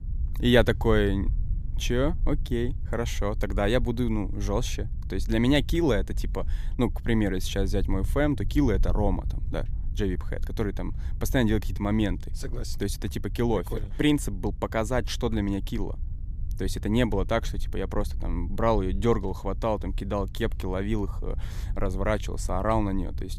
И я такой... Че? Окей, хорошо. Тогда я буду, ну, жестче. То есть для меня Килла — это типа, ну, к примеру, если сейчас взять мой фэм, то Килла — это Рома, там, да, Джей который там постоянно делает какие-то моменты. Согласен. То есть это типа Киллофер. Дикольно. Принцип был показать, что для меня кило То есть это не было так, что типа я просто там брал ее, дергал, хватал, там кидал кепки, ловил их, разворачивался, орал на нее. То